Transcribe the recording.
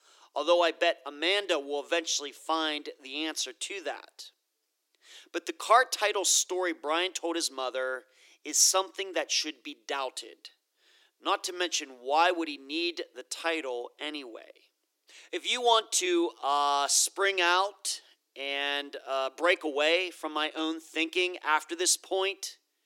although I bet Amanda will eventually find the answer to that. But the car title story, Brian told his mother, is something that should be doubted. Not to mention, why would he need the title anyway? If you want to uh, spring out, and uh, break away from my own thinking after this point,